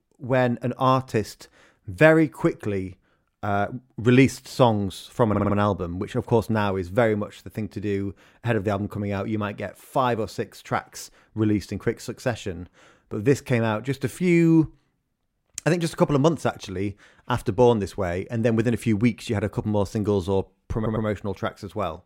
when an artist very quickly uh, released songs from an album, which of course now is very much the thing to do. ahead of the album coming out, you might get five or six tracks released in quick succession, but this came out just a few, i think just a couple of months actually, after born this way, and then within a few weeks you had a couple more singles or promotional tracks as well.